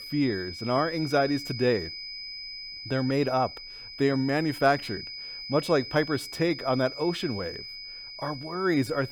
fears and our anxieties today, they're made up. they're manufactured, much like pipers take on that ocean wave. Our worries are